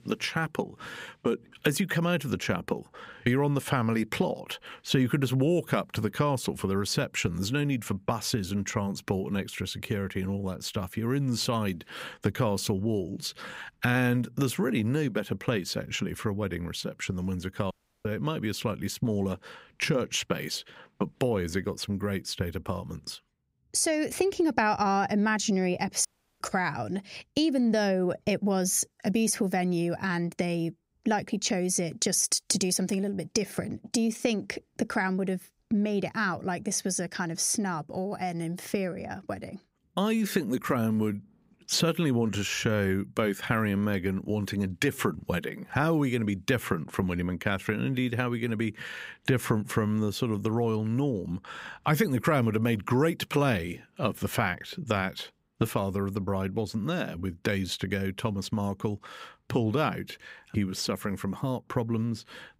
the chapel, but as you come out of the chapel, you're on the family plot. So you could just walk up to the castle for the reception. There's no need for buses and transport and extra security. And all that stuff. You're inside the castle walls. And there's really no better place, actually, for a wedding reception than Windsor Castle. So it might be a slightly smaller church space. But boy, has it got some great state apartments. So, thinking about our imaginary episode Crown, even though it was a beautiful venue and they likely chose it just to do something a little bit different, do you think The Crown would have made it out like this was a kind of snub or an inferior wedding? i think the crown would certainly want to show both harry and meghan wanting a different wedding. how are we going to be different from william and catherine? And indeed, how are we going to be different from the sort of the royal norm? i think the crown would have made great play of the fact that. The father of the bride wasn't there with days to go. Thomas Markle pulled out. He was suffering from heart problems.